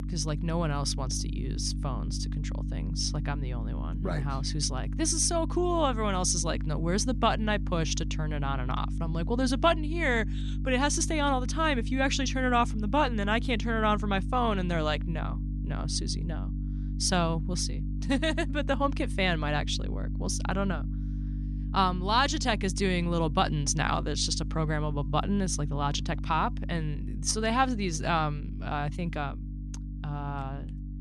because like no one else wants to use phones to control things. Like I'm the only one right. in the house who's like, this is so cool. Everyone else is like, no, where's the button I push to turn it on and off? And I'm like, well, there's a button here, but it has to stay on all the time. If you actually turn it off from the button, then I can't turn it on from my phone. And they're like, no, no, Susie, no. So we'll see. but the home HomeKit fan might actually work. we we'll s- I don't know. Um, Logitech is doing little buttons now. That's just a programmable button. It's like the Logitech Pop, and so they have these. Um, uh, I think uh, uh,